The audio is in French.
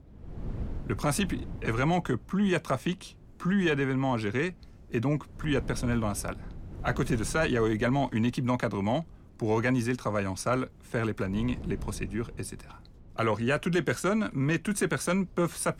Le principe est vraiment que plus il y a de trafic, plus il y a d'événements à gérer et donc plus il y a de personnel dans la salle. À côté de ça, il y a également une équipe d'encadrement pour organiser le travail en salle, faire les plannings, les procédures, etc. Alors, il y a toutes les personnes, mais toutes ces personnes peuvent